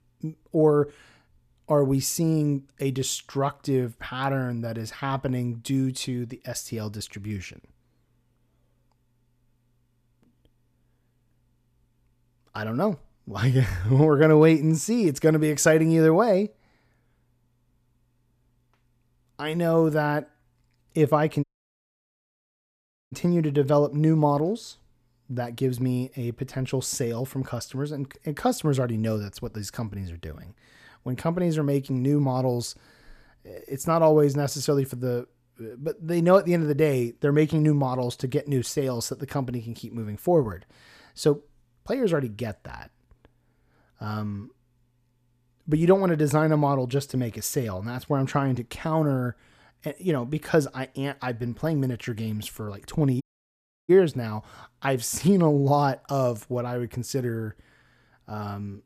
or are we seeing a destructive pattern that is happening due to the STL distribution? I don't know like we're going to wait and see it's going to be exciting either way I know that if I continue to develop new models that gives me a potential sale from customers and, and customers already know that's what these companies are doing when companies are making new models it's not always necessarily for the but they know at the end of the day they're making new models to get new sales so that the company can keep moving forward so players already get that um but you don't want to design a model just to make a sale, and that's where I'm trying to counter. You know, because I, I've been playing miniature games for like 20 years now. I've seen a lot of what I would consider um,